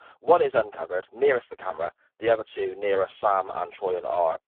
One is uncovered, nearest the camera. The other two, nearest Sam and Troyan, are